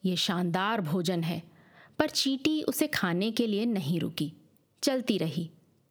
ये शानदार भोजन है पर चीटी उसे खाने के लिए नहीं रुकी चलती रही